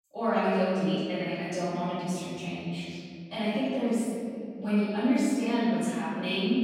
or i'm a yogi and I, I don't want to do strength training and i think there's when you understand what's happening